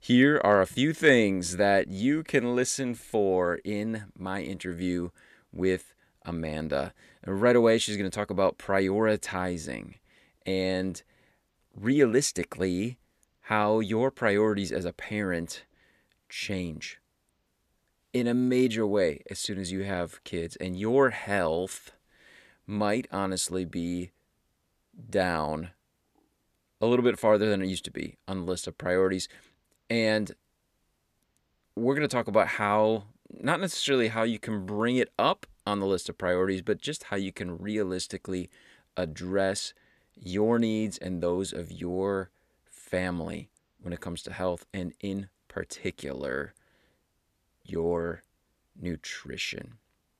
Here are a few things that you can listen for in my interview with. Amanda. And right away, she's going to talk about prioritizing and realistically how your priorities as a parent change in a major way as soon as you have kids. And your health might honestly be down a little bit farther than it used to be on the list of priorities. And we're going to talk about how, not necessarily how you can bring it up, on the list of priorities, but just how you can realistically address your needs and those of your family when it comes to health and, in particular, your nutrition.